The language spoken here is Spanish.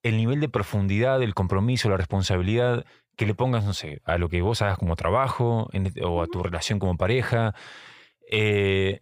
el nivel de profundidad, el compromiso, la responsabilidad que le pongas, no sé, a lo que vos hagas como trabajo en, o a tu relación como pareja.